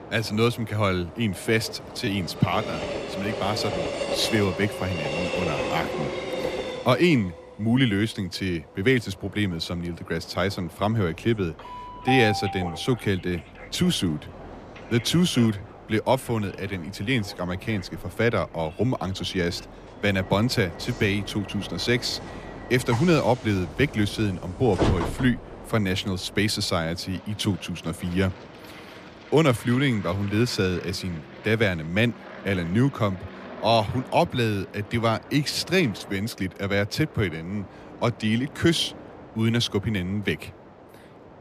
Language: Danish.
Altså noget, som kan holde en fast til ens partner, så man ikke bare sådan svæver væk fra hinanden under akten. Og en mulig løsning til bevægelsesproblemet, som Neil deGrasse Tyson fremhæver i klippet, det er altså den såkaldte two-suit. The two-suit, blev opfundet af den italiensk-amerikanske forfatter og rumentusiast Vanna Bonta tilbage i 2006, efter hun havde oplevet om ombord på et fly fra National Space Society i 2004. Under flyvningen var hun ledsaget af sin daværende mand, Alan Newcomb, og hun oplevede, at det var ekstremt vanskeligt at være tæt på hinanden og dele et kys uden at skubbe hinanden væk.